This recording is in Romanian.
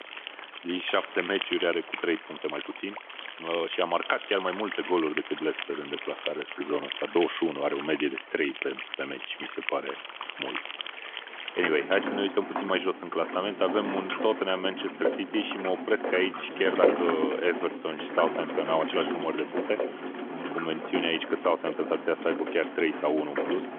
Din 7 meciuri are cu 3 puncte mai puțin și a marcat chiar mai multe goluri decât Leicester în deplasare sezonul ăsta, 21, are o medie de 3 pe, pe meci, mi se pare mult. Anyway, hai să ne uităm puțin mai jos în clasament. Avem un Tottenham Manchester City și mă opresc aici chiar dacă Everton și Southampton au același număr de puncte. Cu mențiune aici că Southampton s-ar putea să aibă chiar 3 sau 1 în plus.